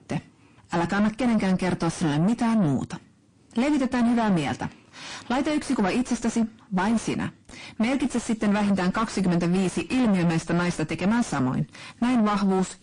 Älä kanna kenenkään kertoa sinulle mitään muuta. Levitetään hyvää mieltä. Laita yksi kuva itsestäsi, vain sinä. Merkitse sitten vähintään 25 ilmiömäistä naista tekemään samoin. Näin vahvuus